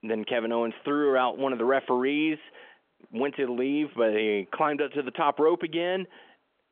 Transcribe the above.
then Kevin Owens threw out one of the referees, went to leave, but he climbed up to the top rope again,